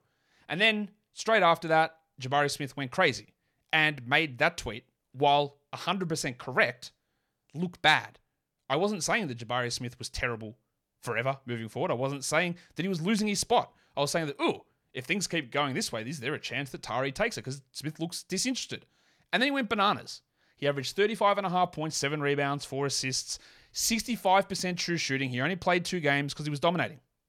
And then straight after that, Jabari Smith went crazy. And made that tweet, while 100% correct, look bad. I wasn't saying that Jabari Smith was terrible forever moving forward. I wasn't saying that he was losing his spot. I was saying that, ooh, if things keep going this way, is there a chance that Tari takes it? Because Smith looks disinterested. And then he went bananas. He averaged 35.5 points, seven rebounds, four assists, 65% true shooting. He only played two games because he was dominating.